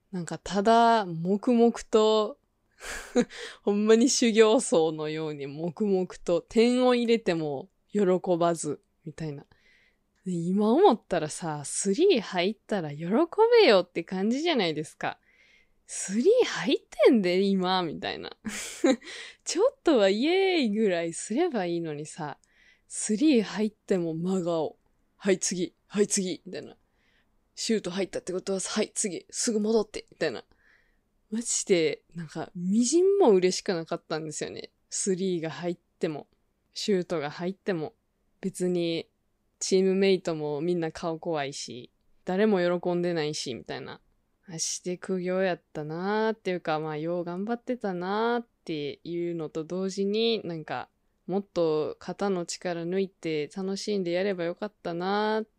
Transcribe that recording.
なんか、ただ、黙々と、ほんまに修行僧のように黙々と点を入れても喜ばず、みたいな。今思ったらさ、スリー入ったら喜べよって感じじゃないですか。スリー入ってんで今、みたいな。ちょっとはイエーイぐらいすればいいのにさ、スリー入っても真顔はい次、はい次、みたいな。シュート入ったってことは、はい次、すぐ戻って、みたいな。マジで、なんか、みじんも嬉しくなかったんですよね。スリーが入っても、シュートが入っても、別に、チームメイトもみんな顔怖いし、誰も喜んでないし、みたいな。あ、して苦行やったなーっていうか、まあ、よう頑張ってたなーっていうのと同時に、なんか、もっと、肩の力抜いて、楽しんでやればよかったなーっ